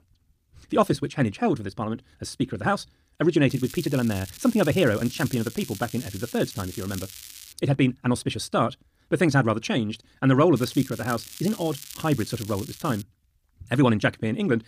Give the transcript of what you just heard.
The office which Hennage held for this Parliament as Speaker of the House Originated with Peter de la Mare, something of a hero and champion of the people back in Edward III's time. If you remember, it had been an auspicious start, but things had rather changed. And the role of the Speaker of the House is an odd hybrid sort of role at this time. Everyone in Jacobean England